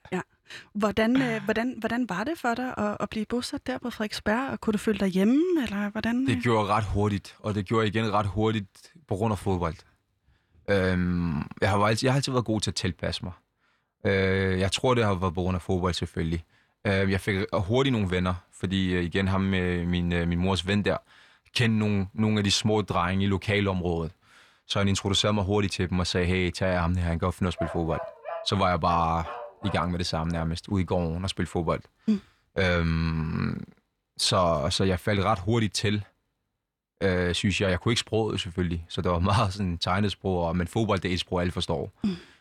ja. Hvordan, øh, hvordan, hvordan var det for dig at, at blive bosat der på Frederiksberg, og kunne du føle dig hjemme, eller hvordan? Øh... Det gjorde jeg ret hurtigt, og det gjorde jeg igen ret hurtigt på grund af fodbold. Øhm, jeg, har var altid, jeg har altid været god til at tilpasse mig. Øh, jeg tror, det har været på grund af fodbold, selvfølgelig. Øh, jeg fik hurtigt nogle venner, fordi igen ham med min, min, min mors ven der, kendte nogle, nogle af de små drenge i lokalområdet. Så han introducerede mig hurtigt til dem og sagde, hey, tag ham her, han kan godt finde at spille fodbold. Så var jeg bare i gang med det samme nærmest, ude i gården og spille fodbold. Mm. Øhm, så, så jeg faldt ret hurtigt til, øh, synes jeg. Jeg kunne ikke sproget selvfølgelig, så det var meget tegnet sprog, men fodbold det er et sprog, alle forstår. Mm.